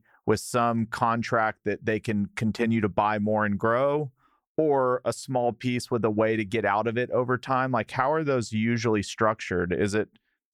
with some contract that they can continue to buy more and grow or a small piece with a way to get out of it over time? Like, how are those usually structured? Is it,